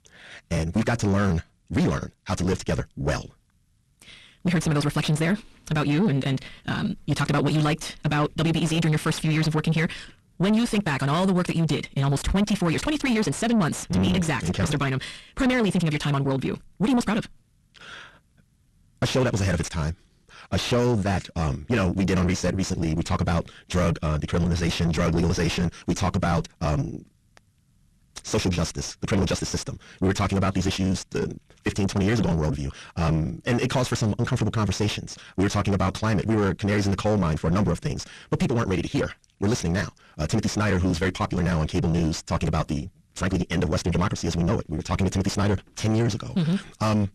And we've got to learn, relearn how to live together well. We heard some of those reflections there about you, and and um, you talked about what you liked about WBEZ during your first few years of working here. When you think back on all the work that you did in almost 24 years, 23 years and seven months, to mm, be exact, Mr. Bynum, primarily thinking of your time on Worldview, what are you most proud of? A show that was ahead of its time. A show that um, you know we did on reset recently. We talk about drug uh, decriminalization, drug legalization. We talk about um, social justice, the criminal justice system. We were talking about these issues the 15, 20 years ago on Worldview, um, and it caused for some uncomfortable conversations. We were talking about climate. We were canaries in the coal mine for a number of things, but people weren't ready to hear. We're listening now. Uh, Timothy Snyder, who's very popular now on cable news, talking about the, frankly, the end of Western democracy as we know it. We were talking to Timothy Snyder 10 years ago. Mm-hmm. Um,